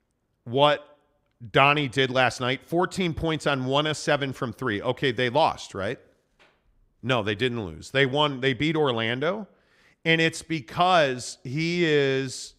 what Donnie did last night 14 points on one a seven from three okay they lost right no they didn't lose they won they beat Orlando and it's because he is